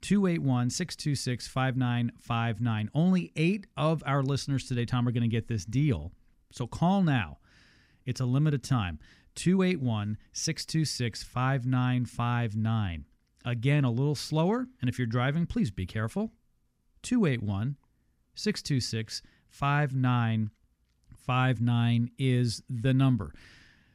5959. Only eight of our listeners today, Tom, are going to get this deal. So call now. It's a limited time. 281 626 5959. Again, a little slower. And if you're driving, please be careful. 281 626 5959 is the number.